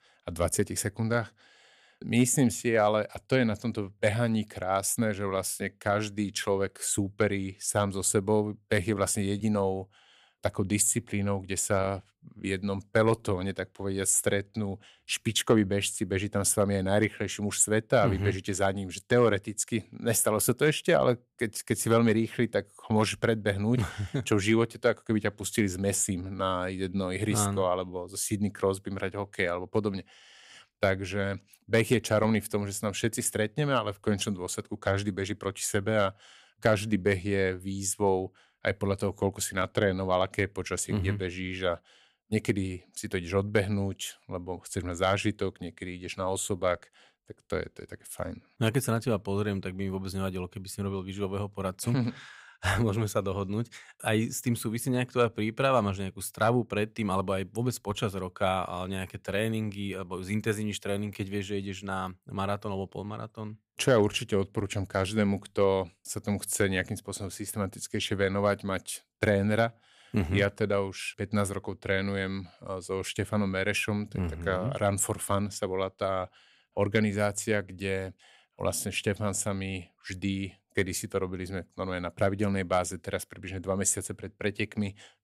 a 20 sekundách. Myslím si, ale, a to je na tomto behaní krásne, že vlastne každý človek súperí sám so sebou. Beh je vlastne jedinou takou disciplínou, kde sa v jednom pelotovne, tak povedia, stretnú špičkoví bežci, beží tam s vami aj najrychlejší muž sveta a vy mm-hmm. bežíte za ním, že teoreticky nestalo sa so to ešte, ale keď, keď si veľmi rýchly, tak ho môže predbehnúť, čo v živote to ako keby ťa pustili z mesím na jedno ihrisko, aj. alebo so Sidney bym hrať hokej, alebo podobne. Takže beh je čarovný v tom, že sa nám všetci stretneme, ale v konečnom dôsledku každý beží proti sebe a každý beh je výzvou aj podľa toho, koľko si natrénoval, aké počasie, mm-hmm. kde bežíš a niekedy si to ideš odbehnúť, lebo chceš mať zážitok, niekedy ideš na osobák, tak to je, to je také fajn. No a keď sa na teba pozriem, tak by mi vôbec nevadilo, keby si robil výživového poradcu. Môžeme sa dohodnúť. Aj s tým súvisí nejaká tvoja príprava, máš nejakú stravu predtým alebo aj vôbec počas roka, ale nejaké tréningy, alebo zintenzívniš tréning, keď vieš, že ideš na maratón alebo polmaratón. Čo ja určite odporúčam každému, kto sa tomu chce nejakým spôsobom systematickejšie venovať, mať trénera. Mm-hmm. Ja teda už 15 rokov trénujem so Štefanom Merešom, to je mm-hmm. taká Run for Fun sa volá tá organizácia, kde... Vlastne Štefan sa mi vždy, kedy si to robili sme normálne na pravidelnej báze, teraz približne dva mesiace pred pretekmi,